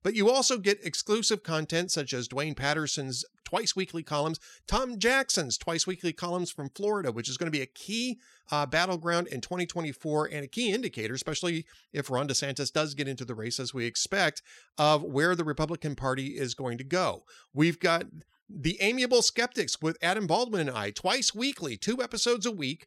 but you also get exclusive content such as dwayne patterson's twice weekly columns tom jackson's twice weekly columns from florida which is going to be a key uh, battleground in 2024 and a key indicator especially if ron desantis does get into the race as we expect of where the republican party is going to go we've got the amiable skeptics with adam baldwin and i twice weekly two episodes a week